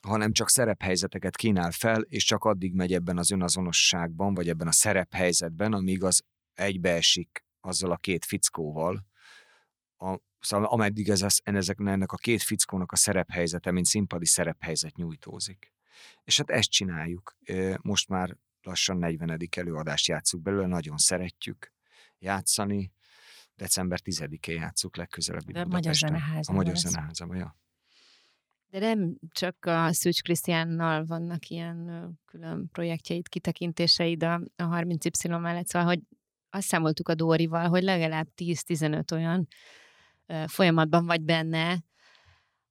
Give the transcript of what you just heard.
hanem csak szerephelyzeteket kínál fel, és csak addig megy ebben az önazonosságban, vagy ebben a szerephelyzetben, amíg az egybeesik azzal a két fickóval, a, szóval ameddig ez az, en, ennek a két fickónak a szerephelyzete, mint színpadi szerephelyzet nyújtózik. És hát ezt csináljuk. Most már lassan 40. előadást játszuk, belőle, nagyon szeretjük játszani. December 10-én játszunk legközelebb. A Magyar Zeneházban. A Magyar az... Zeneháza, de nem csak a Szűcs Krisztiánnal vannak ilyen külön projektjeid, kitekintéseid a, a 30Y mellett, szóval, hogy azt számoltuk a Dórival, hogy legalább 10-15 olyan folyamatban vagy benne,